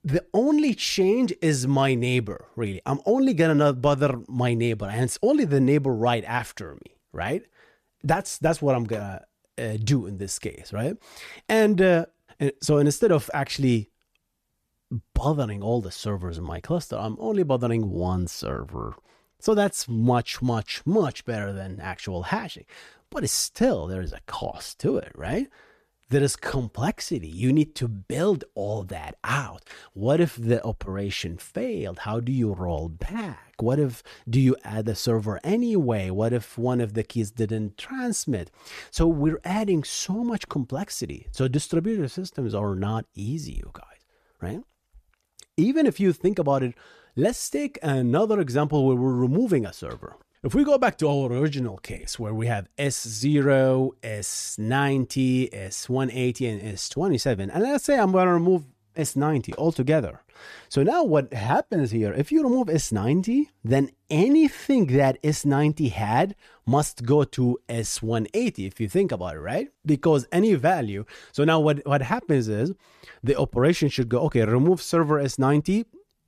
The only change is my neighbor. Really, I'm only gonna not bother my neighbor, and it's only the neighbor right after me, right? That's that's what I'm gonna uh, do in this case, right? And uh, so, instead of actually bothering all the servers in my cluster, I'm only bothering one server. So that's much, much, much better than actual hashing. But it's still, there is a cost to it, right? there is complexity you need to build all that out what if the operation failed how do you roll back what if do you add a server anyway what if one of the keys didn't transmit so we're adding so much complexity so distributed systems are not easy you guys right even if you think about it let's take another example where we're removing a server if we go back to our original case where we have S0, S90, S180, and S27, and let's say I'm gonna remove S90 altogether. So now what happens here, if you remove S90, then anything that S90 had must go to S180, if you think about it, right? Because any value. So now what, what happens is the operation should go, okay, remove server S90,